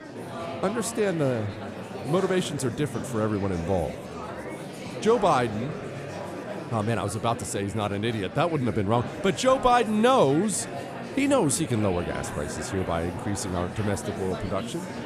understand the Motivations are different for everyone involved. Joe Biden, oh man, I was about to say he's not an idiot. That wouldn't have been wrong. But Joe Biden knows, he knows he can lower gas prices here by increasing our domestic oil production.